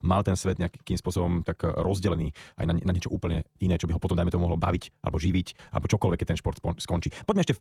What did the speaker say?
mal ten svet nejakým spôsobom tak rozdelený aj na, na niečo úplne iné, čo by ho potom, dajme to, mohlo baviť alebo živiť, alebo čokoľvek keď ten šport skončí. Poďme ešte